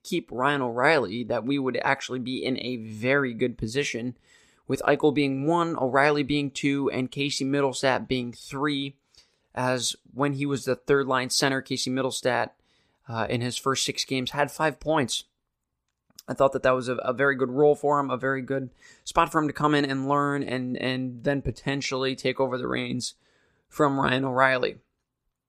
keep Ryan O'Reilly, that we would actually be in a very good position with Eichel being one, O'Reilly being two, and Casey Middlestat being three. As when he was the third line center, Casey Middlestat uh, in his first six games had five points. I thought that that was a, a very good role for him, a very good spot for him to come in and learn and, and then potentially take over the reins from Ryan O'Reilly.